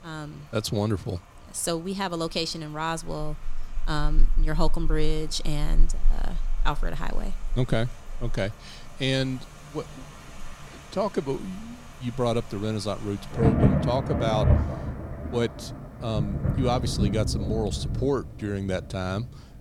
that's wonderful. Yes. Yeah, so we have a location in Roswell um, near Holcomb Bridge and uh, Alfred Highway. Okay. Okay. And what talk about? You, you brought up the Renaissance Roots program. Talk about what um, you obviously got some moral support during that time.